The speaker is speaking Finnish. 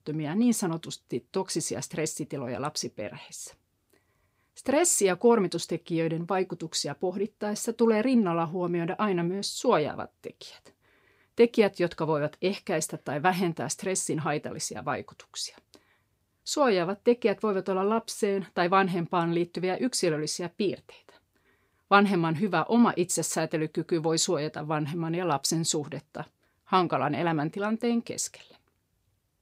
niin sanotusti toksisia stressitiloja lapsiperheessä. Stressi- ja kuormitustekijöiden vaikutuksia pohdittaessa tulee rinnalla huomioida aina myös suojaavat tekijät. Tekijät, jotka voivat ehkäistä tai vähentää stressin haitallisia vaikutuksia. Suojaavat tekijät voivat olla lapseen tai vanhempaan liittyviä yksilöllisiä piirteitä. Vanhemman hyvä oma itsesäätelykyky voi suojata vanhemman ja lapsen suhdetta hankalan elämäntilanteen keskellä.